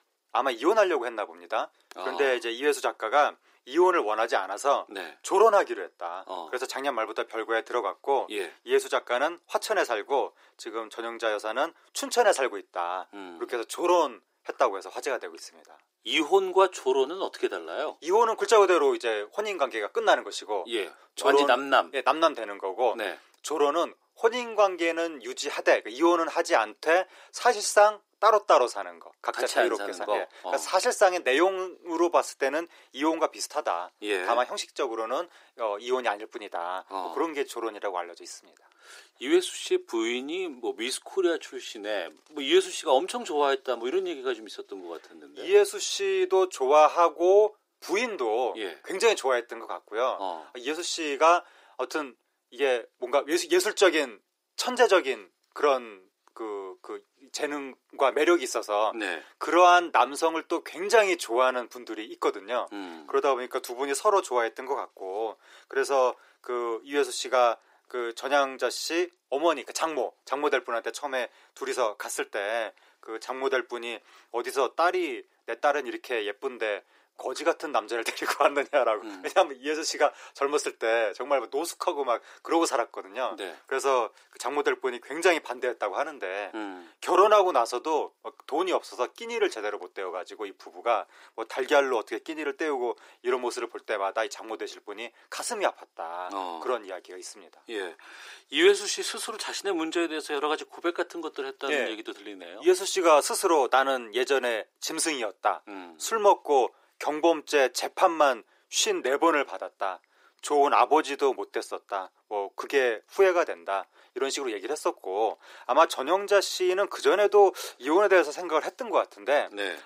아마 이혼하려고 했나 봅니다. 그런데 어. 이제 이혜수 작가가 이혼을 원하지 않아서 네. 조론하기로 했다. 어. 그래서 작년 말부터 별거에 들어갔고 예. 이혜수 작가는 화천에 살고 지금 전영자 여사는 춘천에 살고 있다. 음. 그렇게 해서 조론했다고 해서 화제가 되고 있습니다. 이혼과 조론은 어떻게 달라요? 이혼은 글자 그대로 이제 혼인 관계가 끝나는 것이고 전지 예. 남남 예, 남남 되는 거고 네. 조론은 혼인 관계는 유지하되 그러니까 이혼은 하지 않되 사실상 따로따로 사는 것, 각자 자게 사는 것. 어. 그러니까 사실상의 내용으로 봤을 때는 이혼과 비슷하다. 예. 다만 형식적으로는 어, 이혼이 아닐 뿐이다. 어. 뭐 그런 게 조론이라고 알려져 있습니다. 이예수 씨 부인이 뭐 미스코리아 출신에 뭐 이예수 씨가 엄청 좋아했다. 뭐 이런 얘기가 좀 있었던 것같은데 이예수 씨도 좋아하고 부인도 예. 굉장히 좋아했던 것 같고요. 어. 이예수 씨가 어떤. 이게 뭔가 예수, 예술적인 천재적인 그런 그, 그 재능과 매력이 있어서 네. 그러한 남성을 또 굉장히 좋아하는 분들이 있거든요. 음. 그러다 보니까 두 분이 서로 좋아했던 것 같고 그래서 그 이혜수 씨가 그 전양자 씨 어머니, 그 장모, 장모 될 분한테 처음에 둘이서 갔을 때그 장모 될 분이 어디서 딸이 내 딸은 이렇게 예쁜데. 거지 같은 남자를 데리고 왔느냐라고. 음. 왜냐면 하 이혜수 씨가 젊었을 때 정말 노숙하고 막 그러고 살았거든요. 네. 그래서 장모 될 분이 굉장히 반대했다고 하는데 음. 결혼하고 나서도 돈이 없어서 끼니를 제대로 못 떼어 가지고 이 부부가 뭐 달걀로 어떻게 끼니를 떼우고 이런 모습을 볼 때마다 이 장모 되실 분이 가슴이 아팠다. 어. 그런 이야기가 있습니다. 예. 이혜수 씨 스스로 자신의 문제에 대해서 여러 가지 고백 같은 것들을 했다는 예. 얘기도 들리네요. 이혜수 씨가 스스로 나는 예전에 짐승이었다. 음. 술 먹고 경범죄 재판만 54번을 받았다. 좋은 아버지도 못 됐었다. 뭐, 그게 후회가 된다. 이런 식으로 얘기를 했었고, 아마 전영자 씨는 그전에도 이혼에 대해서 생각을 했던 것 같은데, 네.